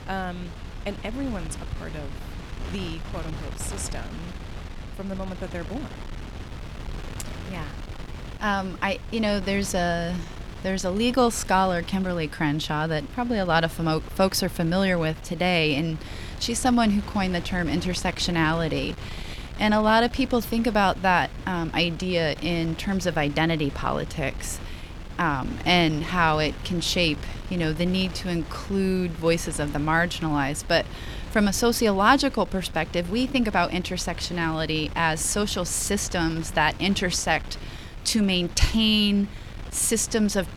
um, and everyone's a part of the quote unquote system from the moment that they're born. Yeah, um, I you know there's a there's a legal scholar Kimberly Crenshaw that probably a lot of famo- folks are familiar with today, and she's someone who coined the term intersectionality, and a lot of people think about that um, idea in terms of identity politics. Um, and how it can shape, you know, the need to include voices of the marginalized. But from a sociological perspective, we think about intersectionality as social systems that intersect to maintain systems of